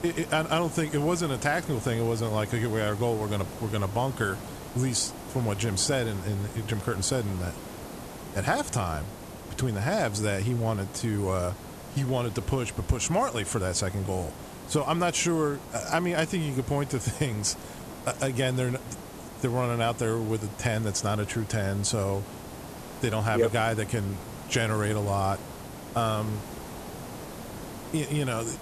it, it, I don't think it wasn't a tactical thing. It wasn't like okay, we had our goal, we're gonna we're gonna bunker at least from what Jim said and, and Jim Curtin said in the, at halftime between the halves that he wanted to uh, he wanted to push but push smartly for that second goal. So I'm not sure. I mean, I think you could point to things. Uh, again, they're. They're running out there with a 10 that's not a true 10. So they don't have yep. a guy that can generate a lot. Um, you, you know,